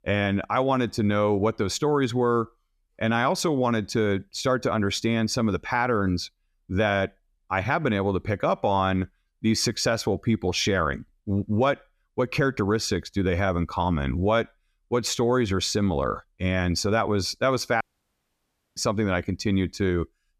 And I wanted to know what those stories were. And I also wanted to start to understand some of the patterns. That I have been able to pick up on these successful people sharing. what what characteristics do they have in common? what what stories are similar? And so that was that was fascinating it's something that I continue to